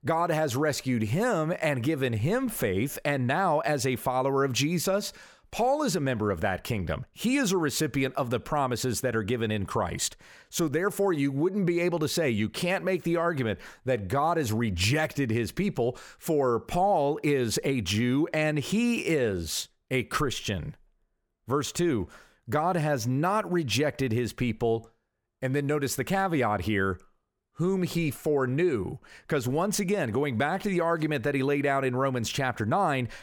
God has rescued him and given him faith. And now, as a follower of Jesus, Paul is a member of that kingdom. He is a recipient of the promises that are given in Christ. So, therefore, you wouldn't be able to say, you can't make the argument that God has rejected his people, for Paul is a Jew and he is a Christian. Verse 2 God has not rejected his people. And then notice the caveat here. Whom he foreknew. Because once again, going back to the argument that he laid out in Romans chapter 9,